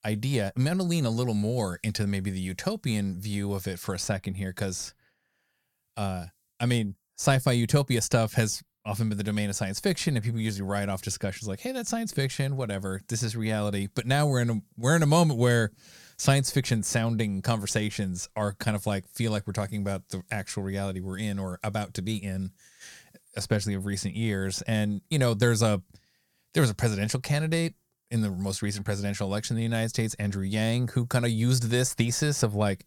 Idea. I mean, I'm gonna lean a little more into maybe the utopian view of it for a second here, because uh, I mean, sci-fi utopia stuff has often been the domain of science fiction, and people usually write off discussions like, "Hey, that's science fiction." Whatever. This is reality. But now we're in a, we're in a moment where science fiction sounding conversations are kind of like feel like we're talking about the actual reality we're in or about to be in, especially of recent years. And you know, there's a there was a presidential candidate. In the most recent presidential election in the United States, Andrew Yang, who kind of used this thesis of like